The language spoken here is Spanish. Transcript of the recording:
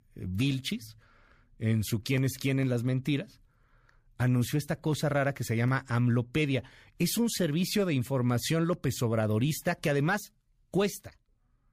Vilchis, en su Quién es Quién en las mentiras. Anunció esta cosa rara que se llama Amlopedia. Es un servicio de información López Obradorista que además cuesta.